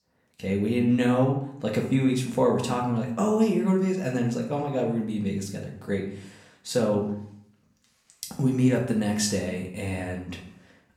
Okay, we didn't know like a few weeks before we we're talking. We we're like, oh wait, you're going to Vegas, and then it's like, oh my god, we're going to be in Vegas together. Great. So we meet up the next day and.